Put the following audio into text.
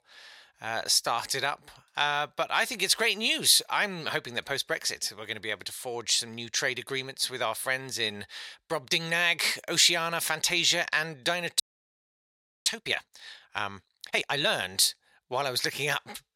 started up. Uh, but I think it's great news. I'm hoping that post Brexit, we're going to be able to forge some new trade agreements with our friends in Brobdingnag, Oceania, Fantasia, and Dinotopia. Um, hey, I learned. While I was looking up